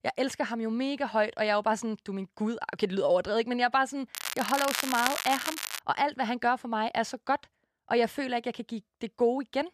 jeg elsker ham jo mega højt og jeg er jo bare sådan du er min gud, okay, det lyder overdrevet, ikke? men jeg er bare sådan jeg holder jo så meget af ham og alt hvad han gør for mig er så godt, og jeg føler ikke jeg kan give det gode igen.